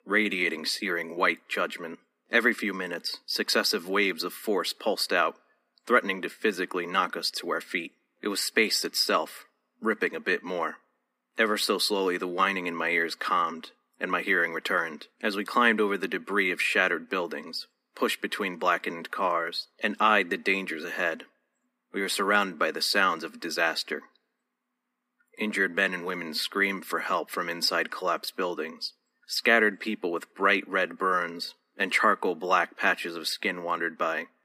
radiating searing white judgment. Every few minutes, successive waves of force pulsed out, threatening to physically knock us to our feet. It was space itself, ripping a bit more. Ever so slowly, the whining in my ears calmed, and my hearing returned. As we climbed over the debris of shattered buildings, pushed between blackened cars, and eyed the dangers ahead, we were surrounded by the sounds of disaster. Injured men and women screamed for help from inside collapsed buildings, scattered people with bright red burns, and charcoal black patches of skin wandered by,